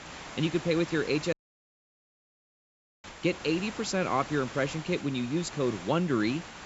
and you could pay with your HSA, Get 80% off your impression kit when you use code WONDERY